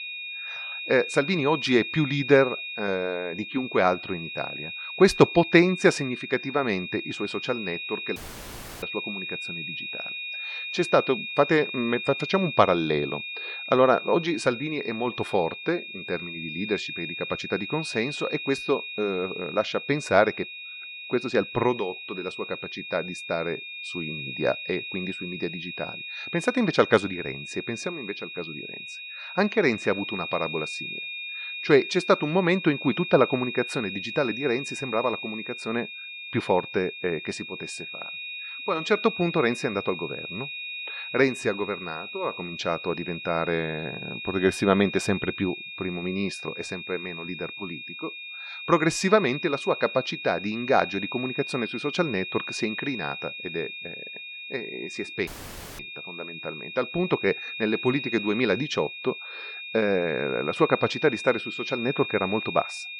Eh, Salvini oggi è più leader eh, di chiunque altro in Italia, questo potenzia significativamente i suoi social network e la sua comunicazione digitale. C'è stato, fate, facciamo un parallelo, allora, oggi Salvini è molto forte in termini di leadership e di capacità di consenso e questo eh, lascia pensare che questo sia il prodotto della sua capacità di stare sui media e quindi sui media digitali. Pensate invece al caso di Renzi pensiamo invece al caso di Renzi, anche Renzi ha avuto una parabola simile. Cioè c'è stato un momento in cui tutta la comunicazione digitale di Renzi sembrava la comunicazione più forte eh, che si potesse fare. Poi a un certo punto Renzi è andato al governo, Renzi ha governato, ha cominciato a diventare progressivamente sempre più primo ministro e sempre meno leader politico, progressivamente la sua capacità di ingaggio e di comunicazione sui social network si è inclinata ed è... Eh, e si è spenta fondamentalmente, al punto che nelle politiche 2018 eh, la sua capacità di stare sui social network era molto bassa,